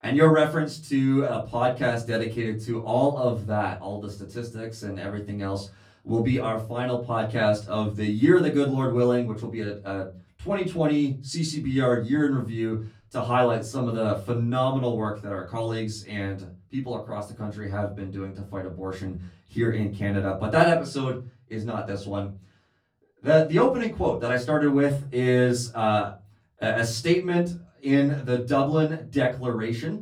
And your reference to a podcast dedicated to all of that, all of the statistics and everything else, will be our final podcast of the year, of the good Lord willing, which will be a, a twenty twenty CCBR year in review to highlight some of the phenomenal work that our colleagues and people across the country have been doing to fight abortion here in Canada. But that episode is not this one. the The opening quote that I started with is uh, a statement. In the Dublin Declaration.